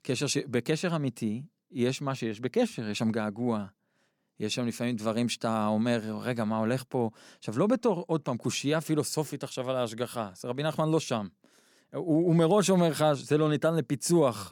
קשר שבקשר אמיתי, יש מה שיש בקשר, יש שם געגוע, יש שם לפעמים דברים שאתה אומר, רגע, מה הולך פה? עכשיו, לא בתור עוד פעם קושייה פילוסופית עכשיו על ההשגחה, אז רבי נחמן לא שם. הוא, הוא-, הוא מראש אומר לך, זה לא ניתן לפיצוח,